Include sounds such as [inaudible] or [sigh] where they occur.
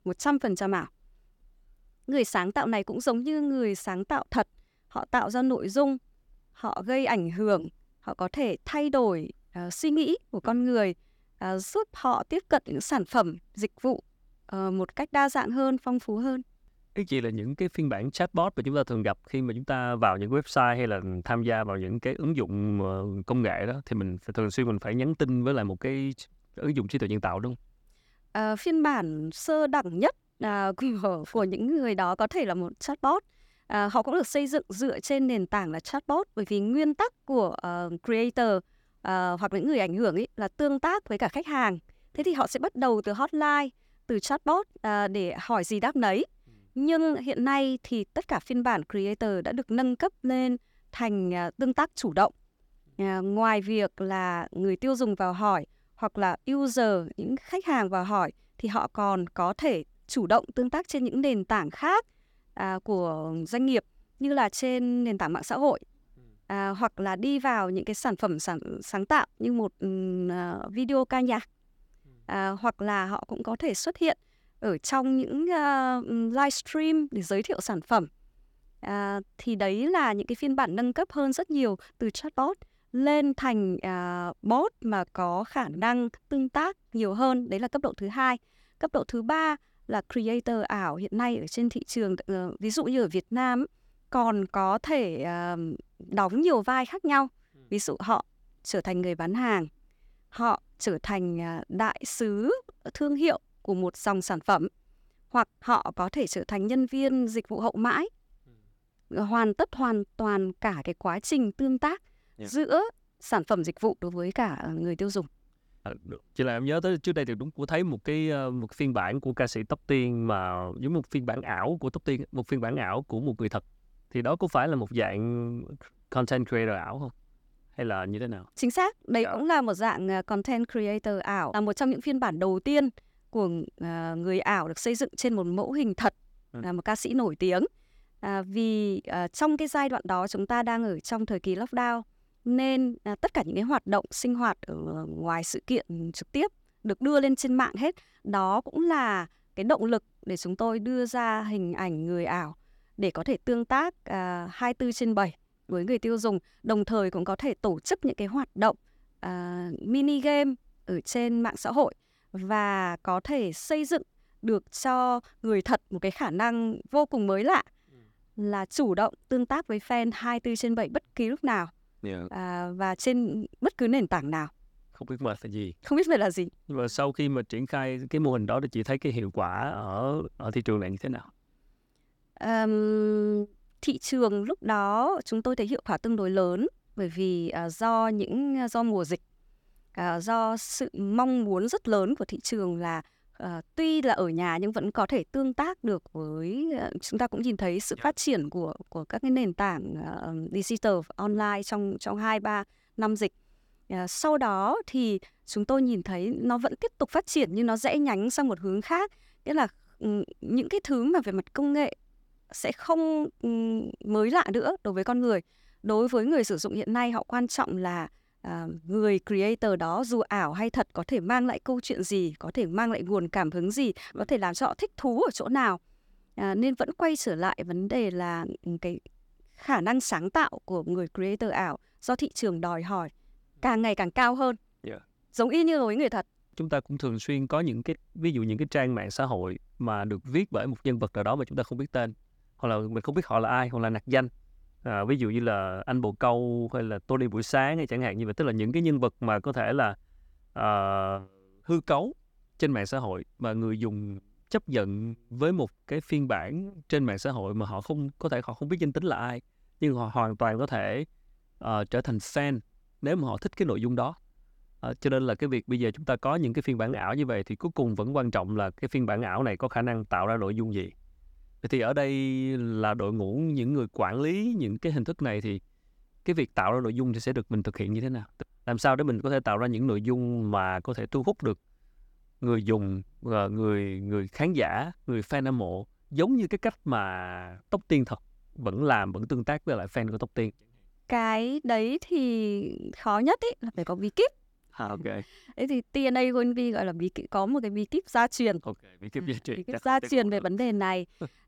100% ảo Người sáng tạo này cũng giống như người sáng tạo thật Họ tạo ra nội dung Họ gây ảnh hưởng Họ có thể thay đổi À, suy nghĩ của con người à, giúp họ tiếp cận những sản phẩm dịch vụ à, một cách đa dạng hơn, phong phú hơn. ý chỉ là những cái phiên bản chatbot mà chúng ta thường gặp khi mà chúng ta vào những website hay là tham gia vào những cái ứng dụng công nghệ đó thì mình phải, thường xuyên mình phải nhắn tin với lại một cái ứng dụng trí tuệ nhân tạo đúng không? À, phiên bản sơ đẳng nhất à, của của những người đó có thể là một chatbot. À, họ cũng được xây dựng dựa trên nền tảng là chatbot bởi vì nguyên tắc của uh, creator Uh, hoặc những người ảnh hưởng ý, là tương tác với cả khách hàng. Thế thì họ sẽ bắt đầu từ hotline, từ chatbot uh, để hỏi gì đáp nấy. Nhưng hiện nay thì tất cả phiên bản Creator đã được nâng cấp lên thành uh, tương tác chủ động. Uh, ngoài việc là người tiêu dùng vào hỏi hoặc là user những khách hàng vào hỏi, thì họ còn có thể chủ động tương tác trên những nền tảng khác uh, của doanh nghiệp như là trên nền tảng mạng xã hội. À, hoặc là đi vào những cái sản phẩm sáng, sáng tạo như một uh, video ca nhạc à, hoặc là họ cũng có thể xuất hiện ở trong những uh, live stream để giới thiệu sản phẩm à, thì đấy là những cái phiên bản nâng cấp hơn rất nhiều từ chatbot lên thành uh, bot mà có khả năng tương tác nhiều hơn đấy là cấp độ thứ hai cấp độ thứ ba là creator ảo hiện nay ở trên thị trường à, ví dụ như ở Việt Nam còn có thể đóng nhiều vai khác nhau ví dụ họ trở thành người bán hàng họ trở thành đại sứ thương hiệu của một dòng sản phẩm hoặc họ có thể trở thành nhân viên dịch vụ hậu mãi hoàn tất hoàn toàn cả cái quá trình tương tác giữa sản phẩm dịch vụ đối với cả người tiêu dùng à, chỉ là em nhớ tới trước đây thì đúng cô thấy một cái một cái phiên bản của ca sĩ tóc tiên mà giống một phiên bản ảo của tóc tiên một phiên bản ảo của một người thật thì đó cũng phải là một dạng content creator ảo không hay là như thế nào chính xác đây cũng là một dạng content creator ảo là một trong những phiên bản đầu tiên của người ảo được xây dựng trên một mẫu hình thật là một ca sĩ nổi tiếng à, vì à, trong cái giai đoạn đó chúng ta đang ở trong thời kỳ lockdown nên à, tất cả những cái hoạt động sinh hoạt ở ngoài sự kiện trực tiếp được đưa lên trên mạng hết đó cũng là cái động lực để chúng tôi đưa ra hình ảnh người ảo để có thể tương tác uh, 24 trên 7 với người tiêu dùng. Đồng thời cũng có thể tổ chức những cái hoạt động à, uh, mini game ở trên mạng xã hội và có thể xây dựng được cho người thật một cái khả năng vô cùng mới lạ ừ. là chủ động tương tác với fan 24 trên 7 bất kỳ lúc nào uh, và trên bất cứ nền tảng nào. Không biết mệt là gì. Không biết mệt là gì. Nhưng mà sau khi mà triển khai cái mô hình đó thì chị thấy cái hiệu quả ở ở thị trường này như thế nào? Um, thị trường lúc đó chúng tôi thấy hiệu quả tương đối lớn bởi vì uh, do những uh, do mùa dịch uh, do sự mong muốn rất lớn của thị trường là uh, tuy là ở nhà nhưng vẫn có thể tương tác được với uh, chúng ta cũng nhìn thấy sự phát triển của của các cái nền tảng uh, digital online trong trong hai ba năm dịch uh, sau đó thì chúng tôi nhìn thấy nó vẫn tiếp tục phát triển nhưng nó rẽ nhánh sang một hướng khác tức là những cái thứ mà về mặt công nghệ sẽ không mới lạ nữa đối với con người. Đối với người sử dụng hiện nay họ quan trọng là uh, người creator đó dù ảo hay thật có thể mang lại câu chuyện gì, có thể mang lại nguồn cảm hứng gì, có thể làm cho họ thích thú ở chỗ nào. Uh, nên vẫn quay trở lại vấn đề là cái khả năng sáng tạo của người creator ảo do thị trường đòi hỏi càng ngày càng cao hơn. Yeah. Giống y như đối với người thật. Chúng ta cũng thường xuyên có những cái ví dụ những cái trang mạng xã hội mà được viết bởi một nhân vật nào đó mà chúng ta không biết tên hoặc là mình không biết họ là ai hoặc là nạc danh à, ví dụ như là anh bồ câu hay là Tô đi buổi sáng hay chẳng hạn như vậy tức là những cái nhân vật mà có thể là uh, hư cấu trên mạng xã hội mà người dùng chấp nhận với một cái phiên bản trên mạng xã hội mà họ không có thể họ không biết danh tính là ai nhưng họ hoàn toàn có thể uh, trở thành sen nếu mà họ thích cái nội dung đó à, cho nên là cái việc bây giờ chúng ta có những cái phiên bản ảo như vậy thì cuối cùng vẫn quan trọng là cái phiên bản ảo này có khả năng tạo ra nội dung gì thì ở đây là đội ngũ những người quản lý những cái hình thức này thì cái việc tạo ra nội dung thì sẽ được mình thực hiện như thế nào? Làm sao để mình có thể tạo ra những nội dung mà có thể thu hút được người dùng, người người khán giả, người fan âm mộ giống như cái cách mà tóc tiên thật vẫn làm, vẫn tương tác với lại fan của tóc tiên? Cái đấy thì khó nhất ý, là phải có bí kíp. À, ok. Đấy thì TNA Gold V gọi là bí kíp, có một cái bí kíp gia truyền. Ok, truyền. Bí kíp gia truyền, à, kíp gia truyền. Kíp gia không truyền không về vấn đề này. [laughs]